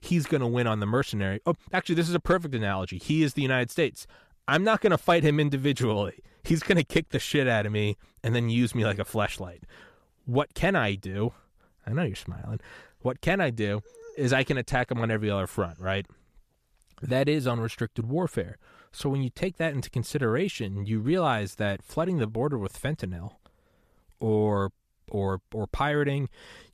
he's going to win on the mercenary. Oh, actually, this is a perfect analogy. He is the United States. I'm not going to fight him individually. He's going to kick the shit out of me and then use me like a flashlight. What can I do? I know you're smiling. What can I do? Is I can attack them on every other front, right? That is unrestricted warfare. So when you take that into consideration, you realize that flooding the border with fentanyl, or or, or pirating